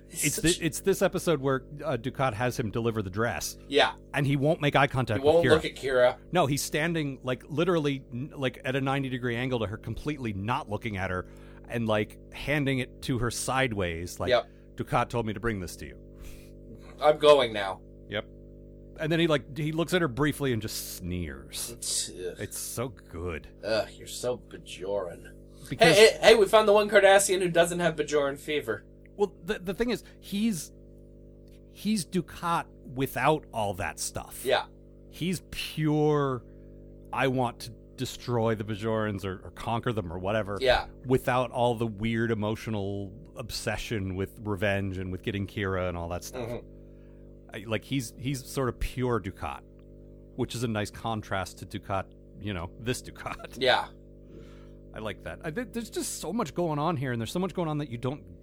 it's the, it's this episode where uh, Ducat has him deliver the dress. Yeah, and he won't make eye contact. He with Won't Kira. look at Kira. No, he's standing like literally n- like at a ninety degree angle to her, completely not looking at her. And like handing it to her sideways like yep. Dukat told me to bring this to you. I'm going now. Yep. And then he like he looks at her briefly and just sneers. It's, it's so good. Ugh, you're so Bajoran. Because, hey, hey hey, we found the one Cardassian who doesn't have Bajoran fever. Well the the thing is, he's he's Dukat without all that stuff. Yeah. He's pure I want to Destroy the Bajorans, or, or conquer them, or whatever. Yeah. Without all the weird emotional obsession with revenge and with getting Kira and all that stuff, mm-hmm. I, like he's he's sort of pure Dukat, which is a nice contrast to Dukat. You know this Dukat. Yeah. I like that. I, there's just so much going on here, and there's so much going on that you don't